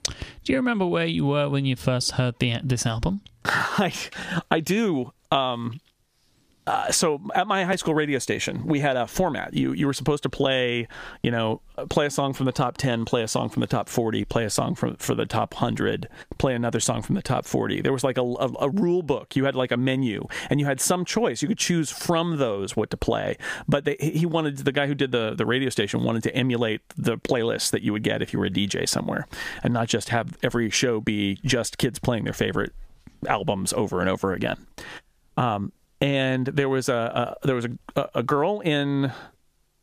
Do you remember where you were when you first heard the this album? I, I do. um uh, so at my high school radio station we had a format you you were supposed to play you know play a song from the top 10 play a song from the top 40 play a song from for the top 100 play another song from the top 40 there was like a, a, a rule book you had like a menu and you had some choice you could choose from those what to play but they, he wanted the guy who did the the radio station wanted to emulate the playlists that you would get if you were a dj somewhere and not just have every show be just kids playing their favorite albums over and over again um and there was a, a there was a, a girl in